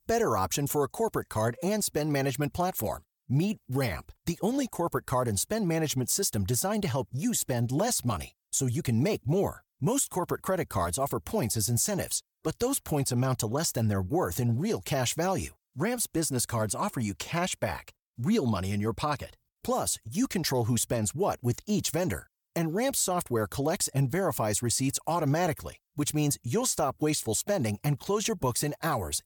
better option for a corporate card and spend management platform meet ramp the only corporate card and spend management system designed to help you spend less money so you can make more most corporate credit cards offer points as incentives but those points amount to less than their worth in real cash value ramp's business cards offer you cash back real money in your pocket plus you control who spends what with each vendor and RAMP software collects and verifies receipts automatically, which means you'll stop wasteful spending and close your books in hours